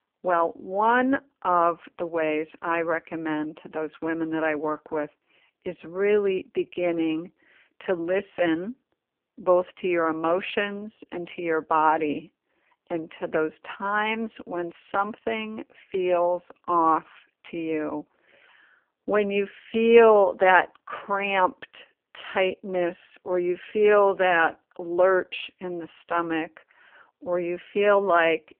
Well, one of the ways I recommend to those women that I work with is really beginning to listen both to your emotions and to your body and to those times when something feels off to you when you feel that cramped tightness or you feel that lurch in the stomach or you feel like